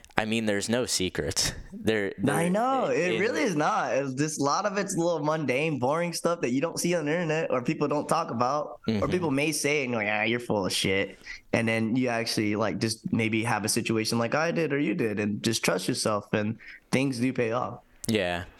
I mean, there's no secrets. There, there I know, there, it there, really there. is not. It's just a lot of it's a little mundane, boring stuff that you don't see on the internet or people don't talk about mm-hmm. or people may say, go yeah, you're, like, you're full of shit." And then you actually like just maybe have a situation like I did or you did and just trust yourself and things do pay off. Yeah.